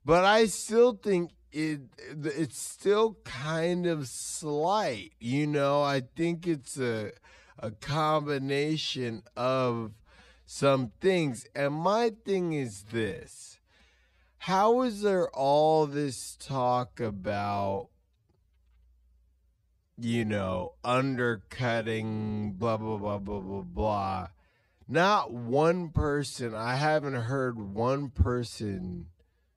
but I still think it, it's still kind of slight, you know. I think it's a, a combination of some things. And my thing is this. How is there all this talk about, you know, undercutting, blah, blah, blah, blah, blah, blah? Not one person, I haven't heard one person